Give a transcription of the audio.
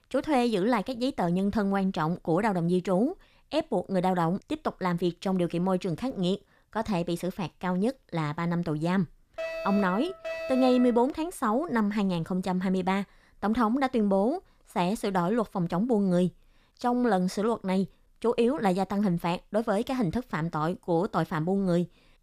chủ thuê giữ lại các giấy tờ nhân thân quan trọng của đào động di trú, ép buộc người đào động tiếp tục làm việc trong điều kiện môi trường khắc nghiệt, có thể bị xử phạt cao nhất là 3 năm tù giam. Ông nói, từ ngày 14 tháng 6 năm 2023, Tổng thống đã tuyên bố sẽ sửa đổi luật phòng chống buôn người, trong lần sửa luật này chủ yếu là gia tăng hình phạt đối với các hình thức phạm tội của tội phạm buôn người